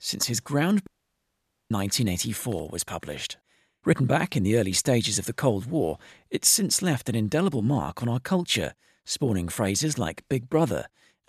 since his groundbreaking 1984 was published. Written back in the early stages of the Cold War, it's since left an indelible mark on our culture, spawning phrases like Big Brother